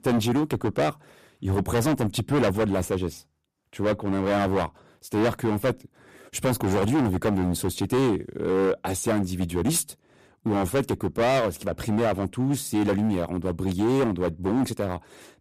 Tangelo, quelque part, il représente un petit peu la voie de la sagesse, tu vois, qu'on aimerait avoir. C'est-à-dire qu'en en fait, je pense qu'aujourd'hui, on vit comme dans une société euh, assez individualiste, où en fait, quelque part, ce qui va primer avant tout, c'est la lumière. On doit briller, on doit être bon, etc.